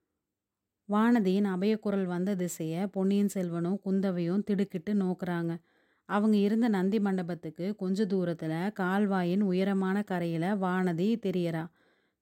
வானதியின் அபயக்குரல் வந்த திசைய பொன்னியின் செல்வனும் குந்தவையும் திடுக்கிட்டு நோக்குறாங்க அவங்க இருந்த நந்தி மண்டபத்துக்கு கொஞ்ச தூரத்துல கால்வாயின் உயரமான கரையில வானதி தெரியறா